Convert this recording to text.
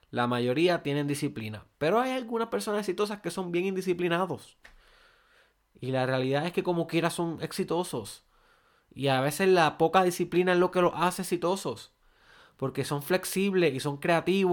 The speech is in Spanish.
la mayoría tienen disciplina. Pero hay algunas personas exitosas que son bien indisciplinados. Y la realidad es que, como quiera, son exitosos. Y a veces la poca disciplina es lo que los hace exitosos. Porque son flexibles y son